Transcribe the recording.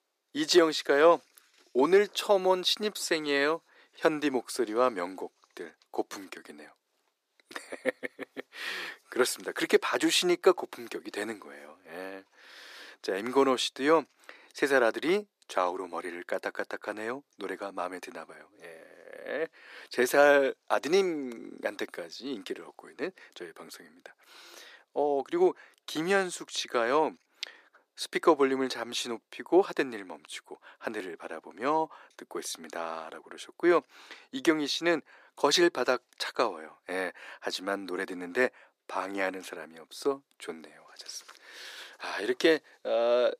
이지영 씨가요. 오늘 처음 온 신입생이에요. 현디 목소리와 명곡들. 고품격이네요. 네. 그렇습니다. 그렇게 봐주시니까 고품격이 되는 거예요. 예. 자, 임건호 씨도요. 세살 아들이 좌우로 머리를 까딱까딱 하네요. 노래가 마음에 드나봐요. 예. 세살 아드님한테까지 인기를 얻고 있는 저희 방송입니다. 어, 그리고 김현숙 씨가요. 스피커 볼륨을 잠시 높이고 하던 일 멈추고 하늘을 바라보며 듣고 있습니다. 라고 그러셨고요. 이경희 씨는 거실 바닥 차가워요. 예, 하지만 노래 듣는데 방해하는 사람이 없어 좋네요. 하셨습니다. 아, 이렇게 아,